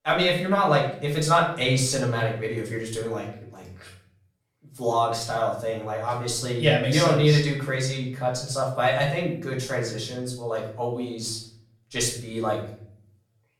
I mean, if you're not like if it's not a cinematic video, if you're just doing like like vlog style thing, like obviously, yeah, it makes you sense. don't need to do crazy cuts and stuff. But I think good transitions will like always just be like